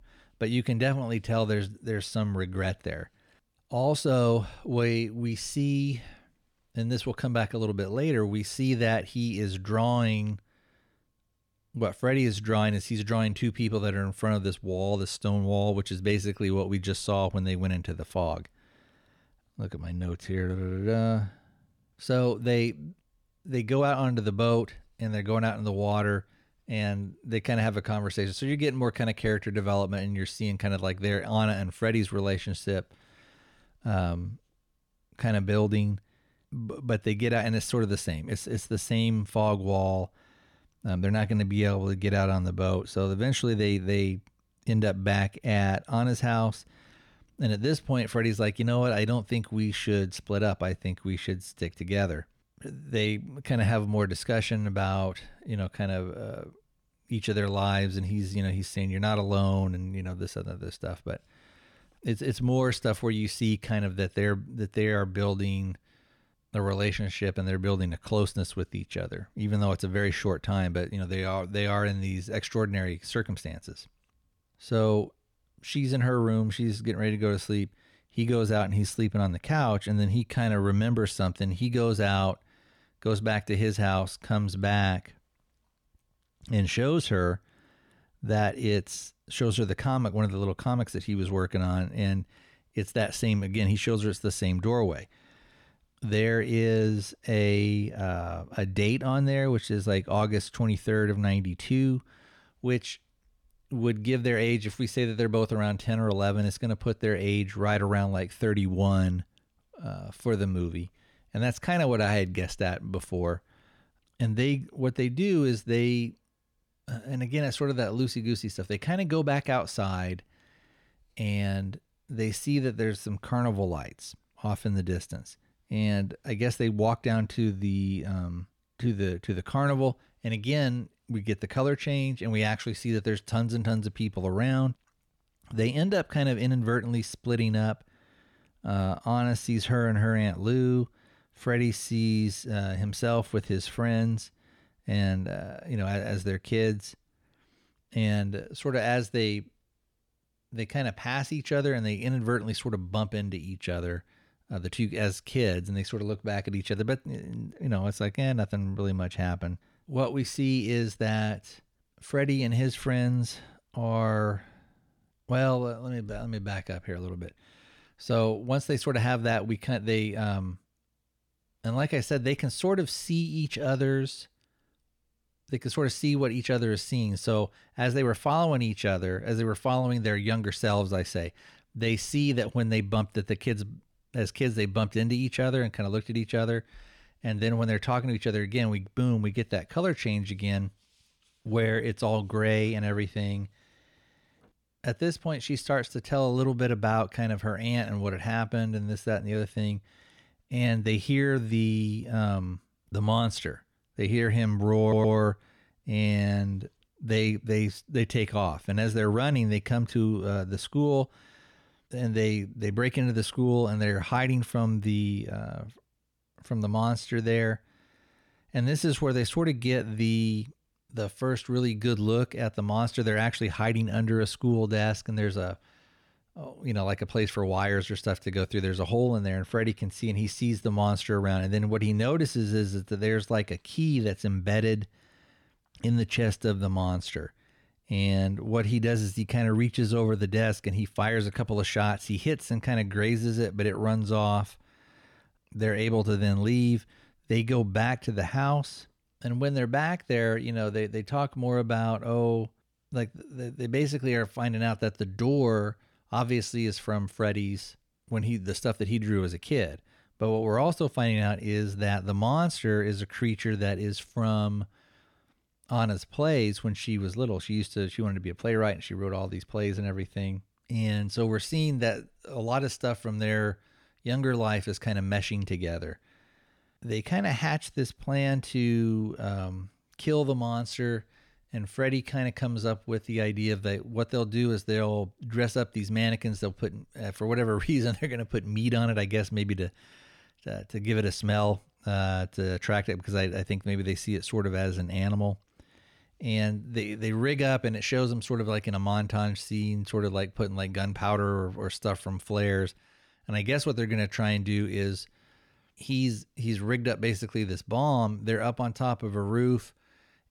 But you can definitely tell there's there's some regret there. Also, we we see and this will come back a little bit later we see that he is drawing what freddy is drawing is he's drawing two people that are in front of this wall the stone wall which is basically what we just saw when they went into the fog look at my notes here so they they go out onto the boat and they're going out in the water and they kind of have a conversation so you're getting more kind of character development and you're seeing kind of like their anna and Freddie's relationship um, kind of building but they get out, and it's sort of the same. It's it's the same fog wall. Um, they're not going to be able to get out on the boat. So eventually, they they end up back at Anna's house. And at this point, Freddie's like, you know what? I don't think we should split up. I think we should stick together. They kind of have more discussion about you know, kind of uh, each of their lives. And he's you know, he's saying you're not alone, and you know, this other this stuff. But it's it's more stuff where you see kind of that they're that they are building a relationship and they're building a closeness with each other, even though it's a very short time, but you know they are they are in these extraordinary circumstances. So she's in her room, she's getting ready to go to sleep. He goes out and he's sleeping on the couch and then he kind of remembers something. He goes out, goes back to his house, comes back, and shows her that it's shows her the comic, one of the little comics that he was working on, and it's that same again, he shows her it's the same doorway there is a uh, a date on there which is like august 23rd of 92 which would give their age if we say that they're both around 10 or 11 it's going to put their age right around like 31 uh, for the movie and that's kind of what i had guessed at before and they what they do is they uh, and again it's sort of that loosey goosey stuff they kind of go back outside and they see that there's some carnival lights off in the distance and I guess they walk down to the um, to the to the carnival, and again we get the color change, and we actually see that there's tons and tons of people around. They end up kind of inadvertently splitting up. Uh, Anna sees her and her aunt Lou. Freddie sees uh, himself with his friends, and uh, you know, as, as their kids, and sort of as they they kind of pass each other, and they inadvertently sort of bump into each other. Uh, the two as kids, and they sort of look back at each other, but you know it's like eh, nothing really much happened. What we see is that Freddie and his friends are well let me let me back up here a little bit. so once they sort of have that, we kind they um, and like I said, they can sort of see each other's, they can sort of see what each other is seeing. so as they were following each other, as they were following their younger selves, I say, they see that when they bumped that the kids, as kids they bumped into each other and kind of looked at each other and then when they're talking to each other again we boom we get that color change again where it's all gray and everything at this point she starts to tell a little bit about kind of her aunt and what had happened and this that and the other thing and they hear the um the monster they hear him roar and they they they take off and as they're running they come to uh, the school and they, they break into the school and they're hiding from the, uh, from the monster there. And this is where they sort of get the, the first really good look at the monster they're actually hiding under a school desk. And there's a, you know, like a place for wires or stuff to go through. There's a hole in there and Freddie can see, and he sees the monster around. And then what he notices is that there's like a key that's embedded in the chest of the monster. And what he does is he kind of reaches over the desk and he fires a couple of shots. He hits and kind of grazes it, but it runs off. They're able to then leave. They go back to the house. And when they're back there, you know, they, they talk more about, oh, like they basically are finding out that the door obviously is from Freddy's when he the stuff that he drew as a kid. But what we're also finding out is that the monster is a creature that is from. Anna's plays when she was little. She used to. She wanted to be a playwright, and she wrote all these plays and everything. And so we're seeing that a lot of stuff from their younger life is kind of meshing together. They kind of hatch this plan to um, kill the monster, and Freddie kind of comes up with the idea that. What they'll do is they'll dress up these mannequins. They'll put, uh, for whatever reason, they're going to put meat on it. I guess maybe to to, to give it a smell uh, to attract it because I, I think maybe they see it sort of as an animal and they they rig up and it shows them sort of like in a montage scene sort of like putting like gunpowder or, or stuff from flares and i guess what they're going to try and do is he's he's rigged up basically this bomb they're up on top of a roof